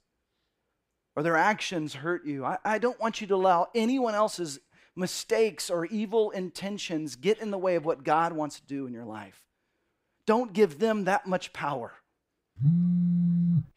or their actions hurt you i don't want you to allow anyone else's mistakes or evil intentions get in the way of what god wants to do in your life don't give them that much power